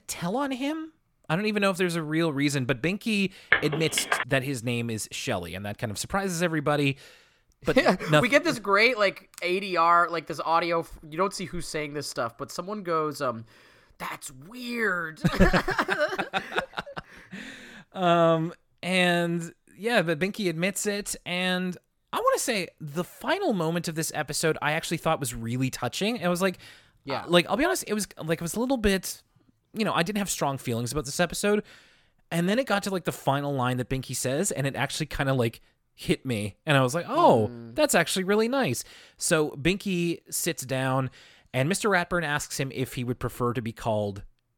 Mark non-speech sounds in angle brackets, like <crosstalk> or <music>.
tell on him i don't even know if there's a real reason but binky admits that his name is shelly and that kind of surprises everybody but <laughs> yeah, nothing- we get this great like adr like this audio f- you don't see who's saying this stuff but someone goes um that's weird <laughs> <laughs> um and yeah but binky admits it and i want to say the final moment of this episode i actually thought was really touching it was like yeah uh, like i'll be honest it was like it was a little bit you know, I didn't have strong feelings about this episode. And then it got to like the final line that Binky says and it actually kinda like hit me. And I was like, Oh, mm. that's actually really nice. So Binky sits down and Mr. Ratburn asks him if he would prefer to be called